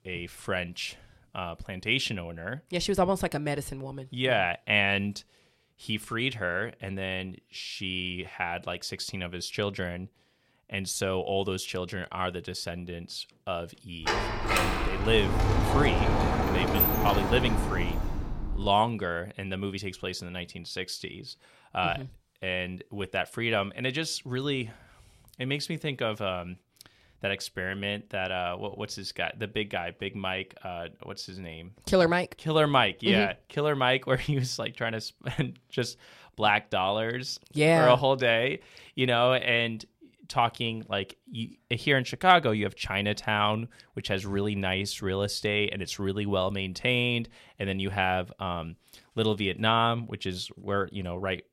a French uh, plantation owner. Yeah, she was almost like a medicine woman. Yeah, and he freed her, and then she had like 16 of his children and so all those children are the descendants of eve and they live free and they've been probably living free longer and the movie takes place in the 1960s uh, mm-hmm. and with that freedom and it just really it makes me think of um, that experiment that uh, what, what's this guy the big guy big mike uh, what's his name killer mike killer mike yeah mm-hmm. killer mike where he was like trying to spend just black dollars yeah. for a whole day you know and talking like you, here in Chicago you have Chinatown which has really nice real estate and it's really well maintained and then you have um Little Vietnam which is where you know right